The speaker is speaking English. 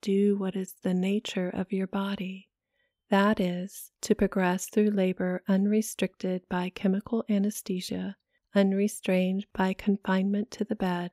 do what is the nature of your body. That is, to progress through labor unrestricted by chemical anesthesia, unrestrained by confinement to the bed,